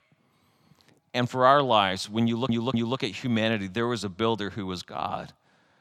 And for our lives, when you look at humanity, there was a builder who was God.